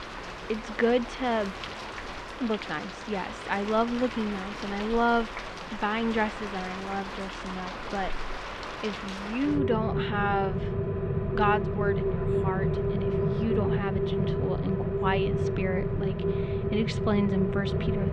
it's good to look nice. Yes, I love looking nice and I love buying dresses and I love dressing up. But if you don't have god's word in your heart and if you don't have a gentle and quiet spirit like it explains in first peter